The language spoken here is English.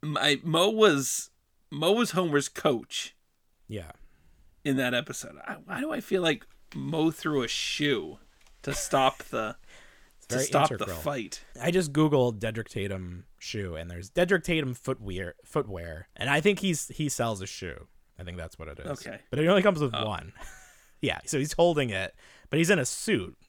My Mo was Mo was Homer's coach. Yeah. In that episode, why, why do I feel like Mo threw a shoe to stop the? To stop integral. the fight! I just googled Dedrick Tatum shoe, and there's Dedrick Tatum footwear. Footwear, and I think he's he sells a shoe. I think that's what it is. Okay, but it only comes with oh. one. Yeah, so he's holding it, but he's in a suit.